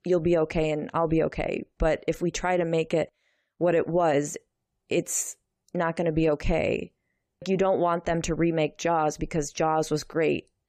you'll be okay and i'll be okay but if we try to make it what it was it's not going to be okay. You don't want them to remake Jaws because Jaws was great